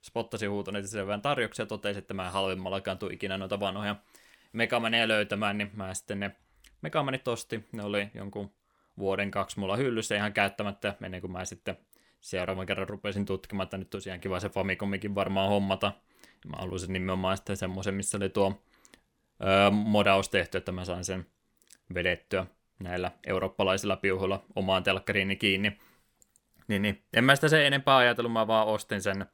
spottasin huuton etisivään tarjoksia ja totesin, että mä en halvimmallakaan ikinä noita vanhoja Megamania löytämään, niin mä sitten ne Megamanit ostin. Ne oli jonkun vuoden kaksi mulla hyllyssä ihan käyttämättä, ennen kuin mä sitten seuraavan kerran rupesin tutkimaan, että nyt tosiaan kiva se Famicomikin varmaan hommata. Mä haluaisin nimenomaan sitten semmoisen, missä oli tuo ö, modaus tehty, että mä sain sen vedettyä näillä eurooppalaisilla piuhoilla omaan telkkariini kiinni. Niin, niin. En mä sitä sen enempää ajatellut, mä vaan ostin sen